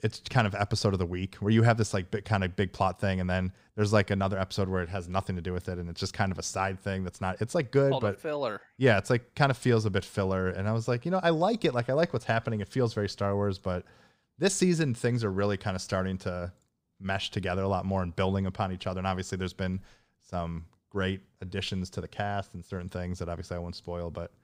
it's kind of episode of the week where you have this like big kind of big plot thing and then there's like another episode where it has nothing to do with it and it's just kind of a side thing that's not it's like good it's called but a filler yeah it's like kind of feels a bit filler and i was like you know i like it like i like what's happening it feels very star wars but this season things are really kind of starting to mesh together a lot more and building upon each other and obviously there's been some great additions to the cast and certain things that obviously i won't spoil but